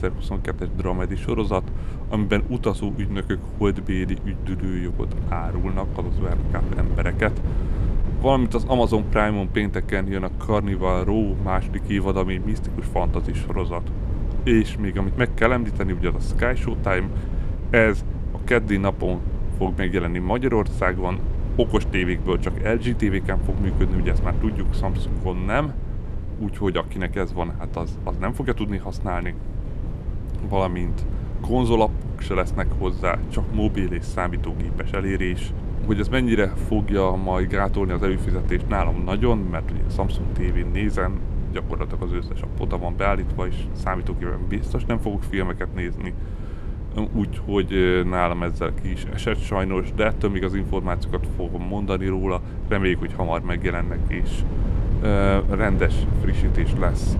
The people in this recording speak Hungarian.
dramatikus sorozat, amiben utazó ügynökök holdbédi ügydülőjogot árulnak, azaz vernek át embereket. Valamint az Amazon Prime-on pénteken jön a Carnival Row második évad, ami egy misztikus fantasy sorozat. És még amit meg kell említeni, ugye az a Sky Show Time, ez a keddi napon fog megjelenni Magyarországon. Okos tévékből csak LG tévéken fog működni, ugye ezt már tudjuk, Samsungon nem. Úgyhogy akinek ez van, hát az, az nem fogja tudni használni. Valamint konzolapok se lesznek hozzá, csak mobil és számítógépes elérés hogy ez mennyire fogja majd gátolni az előfizetést nálam nagyon, mert ugye én Samsung tévén nézem, gyakorlatilag az összes a van beállítva, és számítógépen biztos nem fogok filmeket nézni, úgyhogy nálam ezzel ki is esett sajnos, de ettől még az információkat fogom mondani róla, reméljük, hogy hamar megjelennek, és rendes frissítés lesz,